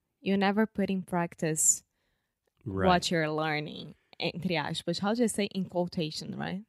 You never put in practice right. what you're learning in triage, which I'll just say in quotation, right?